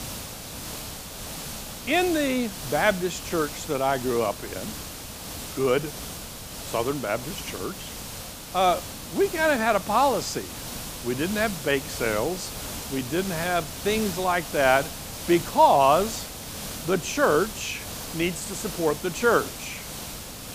In the Baptist church that I grew up in, good Southern Baptist church, uh, we kind of had a policy. We didn't have bake sales, we didn't have things like that because the church needs to support the church